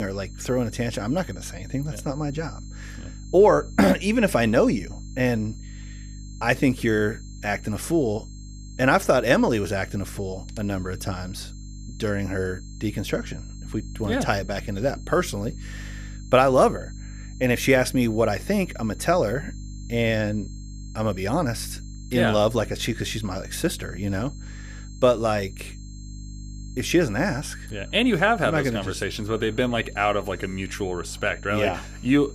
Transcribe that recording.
or like throwing a tantrum, I'm not going to say anything. That's yeah. not my job. Yeah. Or even if I know you and I think you're acting a fool. And I've thought Emily was acting a fool a number of times during her deconstruction, if we want to yeah. tie it back into that personally. But I love her. And if she asks me what I think, I'm going to tell her and I'm going to be honest yeah. in love, like she, because she's my like, sister, you know? But like, if she doesn't ask, yeah, and you have had I'm those conversations, just... but they've been like out of like a mutual respect, right? Yeah, like you,